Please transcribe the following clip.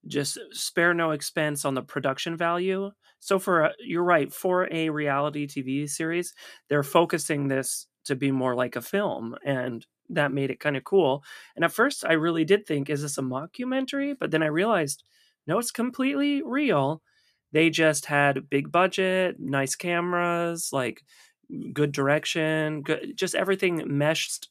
Just spare no expense on the production value. So, for a, you're right, for a reality TV series, they're focusing this to be more like a film, and that made it kind of cool. And at first, I really did think, Is this a mockumentary? But then I realized, No, it's completely real. They just had big budget, nice cameras, like good direction, good, just everything meshed